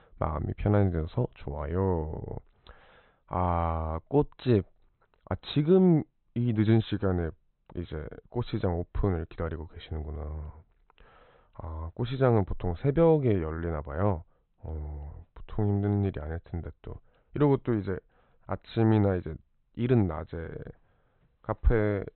마음이 편안해져서 좋아요. 아 꽃집 아 지금 이 늦은 시간에 이제 꽃시장 오픈을 기다리고 계시는구나. 아 꽃시장은 보통 새벽에 열리나 봐요. 어, 보통 힘든 일이 아닐 텐데 또 이러고 또 이제 아침이나 이제 이른 낮에 카페